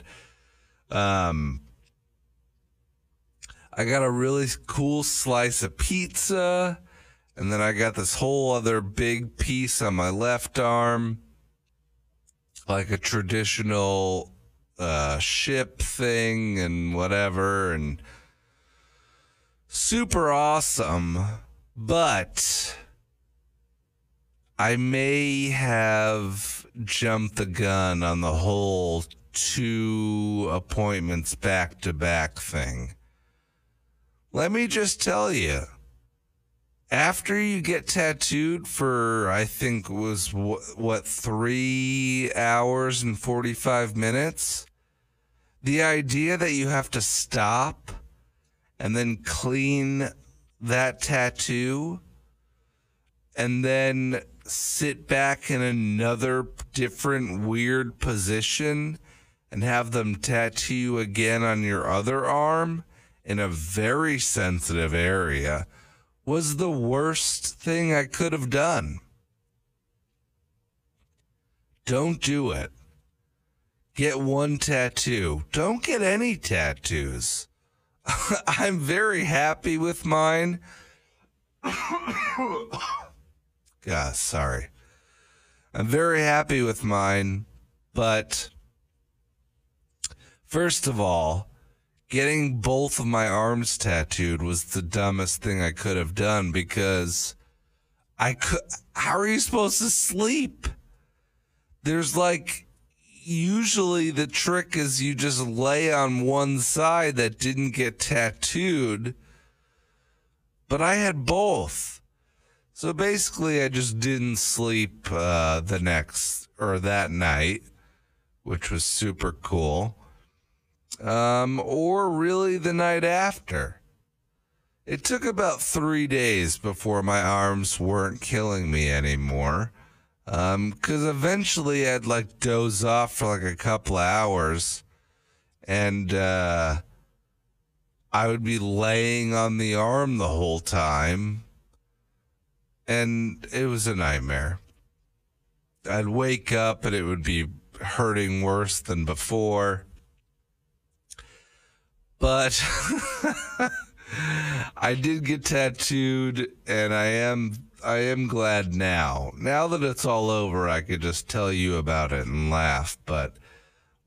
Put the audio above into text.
um, I got a really cool slice of pizza, and then I got this whole other big piece on my left arm, like a traditional uh, ship thing and whatever. And super awesome, but I may have jumped the gun on the whole two appointments back to back thing. Let me just tell you. After you get tattooed for, I think it was what, three hours and 45 minutes, the idea that you have to stop and then clean that tattoo and then sit back in another different weird position and have them tattoo you again on your other arm in a very sensitive area was the worst thing I could have done. Don't do it. Get one tattoo. Don't get any tattoos. I'm very happy with mine. Yeah, sorry. I'm very happy with mine, but first of all, getting both of my arms tattooed was the dumbest thing I could have done because I could. How are you supposed to sleep? There's like usually the trick is you just lay on one side that didn't get tattooed, but I had both, so basically I just didn't sleep uh, the next or that night, which was super cool. Um, or really the night after. It took about three days before my arms weren't killing me anymore. Um, because eventually I'd like doze off for like a couple of hours and uh I would be laying on the arm the whole time, and it was a nightmare. I'd wake up and it would be hurting worse than before. but I did get tattooed, and I am I am glad now. Now that it's all over, I could just tell you about it and laugh. But